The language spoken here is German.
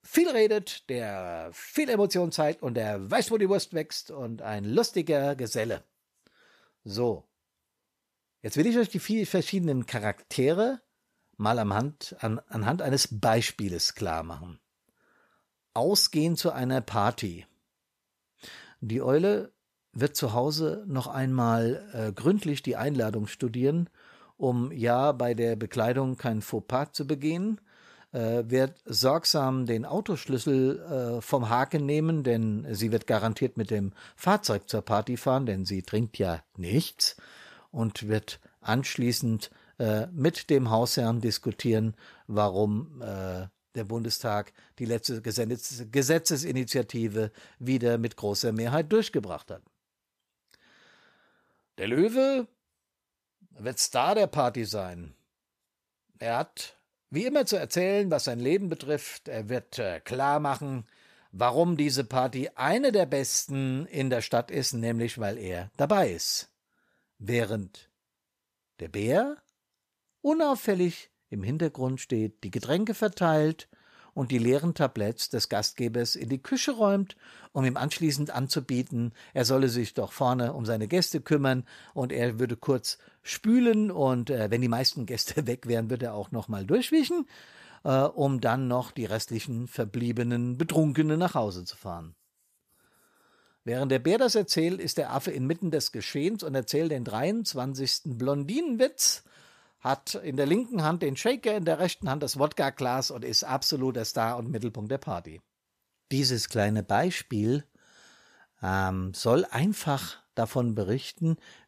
viel redet, der äh, viel Emotionen zeigt und der weiß, wo die Wurst wächst, und ein lustiger Geselle. So. Jetzt will ich euch die vier verschiedenen Charaktere mal anhand, an, anhand eines Beispieles klar machen. Ausgehen zu einer Party. Die Eule wird zu Hause noch einmal äh, gründlich die Einladung studieren, um ja bei der Bekleidung kein Fauxpas zu begehen. Äh, wird sorgsam den Autoschlüssel äh, vom Haken nehmen, denn sie wird garantiert mit dem Fahrzeug zur Party fahren, denn sie trinkt ja nichts und wird anschließend äh, mit dem Hausherrn diskutieren, warum äh, der Bundestag die letzte Gesetzes- Gesetzesinitiative wieder mit großer Mehrheit durchgebracht hat. Der Löwe wird Star der Party sein. Er hat, wie immer zu erzählen, was sein Leben betrifft, er wird äh, klar machen, warum diese Party eine der besten in der Stadt ist, nämlich weil er dabei ist während der Bär unauffällig im Hintergrund steht, die Getränke verteilt und die leeren Tabletts des Gastgebers in die Küche räumt, um ihm anschließend anzubieten, er solle sich doch vorne um seine Gäste kümmern und er würde kurz spülen und äh, wenn die meisten Gäste weg wären, würde er auch nochmal durchwischen, äh, um dann noch die restlichen verbliebenen Betrunkenen nach Hause zu fahren. Während der Bär das erzählt, ist der Affe inmitten des Geschehens und erzählt den 23. Blondinenwitz, hat in der linken Hand den Shaker, in der rechten Hand das Wodka-Glas und ist absoluter Star und Mittelpunkt der Party. Dieses kleine Beispiel ähm, soll einfach davon berichten,